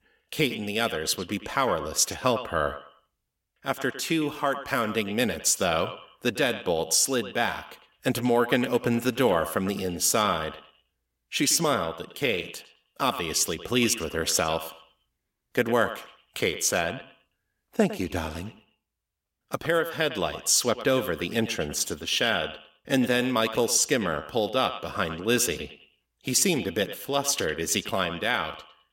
kate and the others would be powerless to help her after two heart pounding minutes though the deadbolt slid back and morgan opened the door from the inside. she smiled at kate obviously pleased with herself good work kate said thank you darling a pair of headlights swept over the entrance to the shed and then michael skimmer pulled up behind lizzie. He seemed a bit flustered as he climbed out,